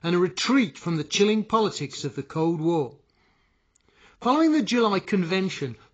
and a retreat from the chilling politics of the cold war following the july convention